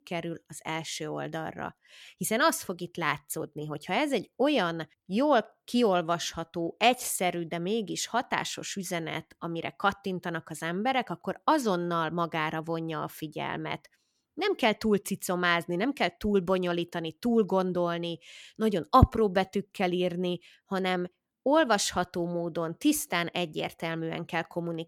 kerül az első oldalra. Hiszen az fog itt látszódni, hogyha ez egy olyan jól kiolvasható, egyszerű, de mégis hatásos üzenet, amire kattintanak az emberek, akkor azonnal magára vonja a figyelmet. Nem kell túl cicomázni, nem kell túl bonyolítani, túl gondolni, nagyon apró betűkkel írni, hanem olvasható módon, tisztán, egyértelműen kell